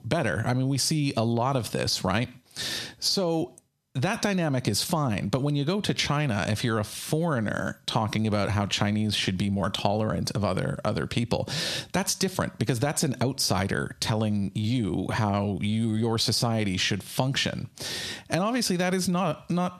better i mean we see a lot of this right so that dynamic is fine, but when you go to China, if you're a foreigner talking about how Chinese should be more tolerant of other other people, that's different because that's an outsider telling you how you your society should function. And obviously that is not not